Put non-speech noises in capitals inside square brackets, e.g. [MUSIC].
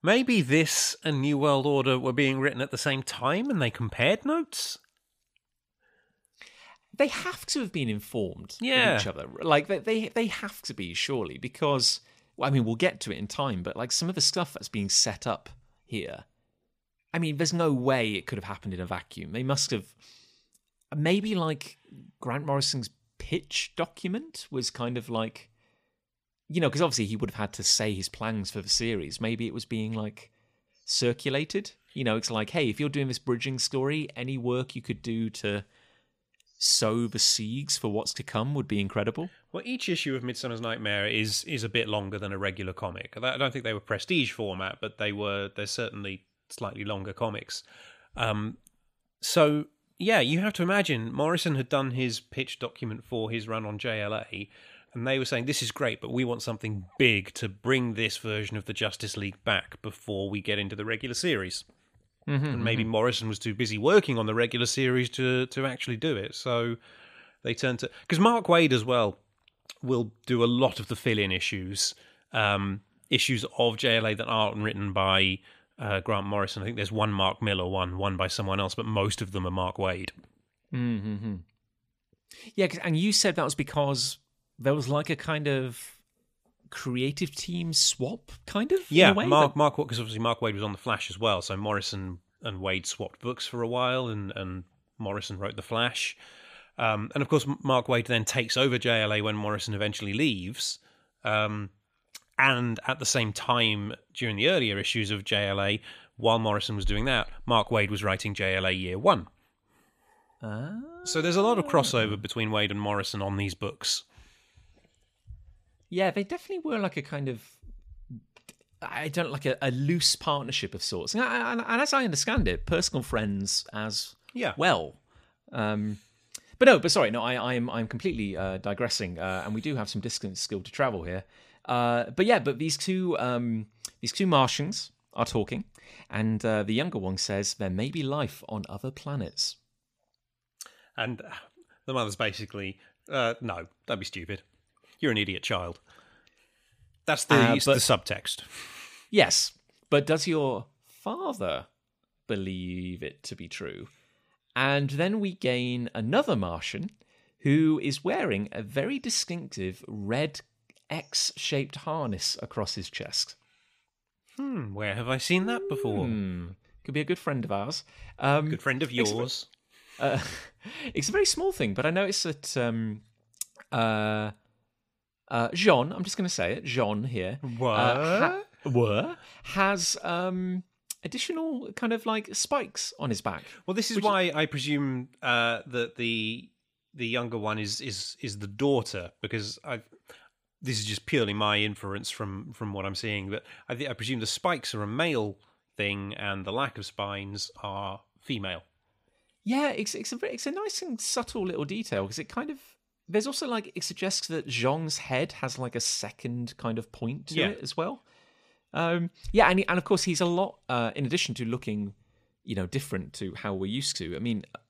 maybe this and new world order were being written at the same time, and they compared notes. they have to have been informed, yeah. each other, like they, they, they have to be, surely, because, I mean, we'll get to it in time, but like some of the stuff that's being set up here, I mean, there's no way it could have happened in a vacuum. They must have. Maybe like Grant Morrison's pitch document was kind of like. You know, because obviously he would have had to say his plans for the series. Maybe it was being like circulated. You know, it's like, hey, if you're doing this bridging story, any work you could do to. So the seeds for what's to come would be incredible. Well, each issue of Midsummer's Nightmare is is a bit longer than a regular comic. I don't think they were prestige format, but they were they're certainly slightly longer comics. um So yeah, you have to imagine Morrison had done his pitch document for his run on JLA, and they were saying this is great, but we want something big to bring this version of the Justice League back before we get into the regular series. Mm-hmm, and maybe mm-hmm. Morrison was too busy working on the regular series to to actually do it. So they turned to because Mark Wade as well will do a lot of the fill in issues um, issues of JLA that aren't written by uh, Grant Morrison. I think there's one Mark Miller one, one by someone else, but most of them are Mark Wade. Mm-hmm. Yeah, and you said that was because there was like a kind of creative team swap kind of yeah way? mark mark what because obviously mark wade was on the flash as well so morrison and wade swapped books for a while and and morrison wrote the flash um, and of course mark wade then takes over jla when morrison eventually leaves um, and at the same time during the earlier issues of jla while morrison was doing that mark wade was writing jla year one oh. so there's a lot of crossover between wade and morrison on these books yeah, they definitely were like a kind of I don't like a, a loose partnership of sorts, and, I, and, and as I understand it, personal friends as yeah. well. Um, but no, but sorry, no, I, I'm I'm completely uh, digressing, uh, and we do have some distance skill to travel here. Uh, but yeah, but these two um, these two Martians are talking, and uh, the younger one says there may be life on other planets, and the mother's basically uh, no, don't be stupid, you're an idiot, child that's the, uh, reason, but, the subtext. yes, but does your father believe it to be true? and then we gain another martian who is wearing a very distinctive red x-shaped harness across his chest. hmm, where have i seen that before? Hmm. could be a good friend of ours. Um, good friend of yours. Except, uh, [LAUGHS] it's a very small thing, but i noticed that. Um, uh, uh jean I'm just gonna say it Jean here were uh, ha- has um additional kind of like spikes on his back well, this is why is- I presume uh that the the younger one is is is the daughter because i this is just purely my inference from from what I'm seeing but i th- I presume the spikes are a male thing, and the lack of spines are female yeah it's it's a very it's a nice and subtle little detail because it kind of there's also like it suggests that Zhang's head has like a second kind of point to yeah. it as well um, yeah and and of course he's a lot uh, in addition to looking you know different to how we're used to i mean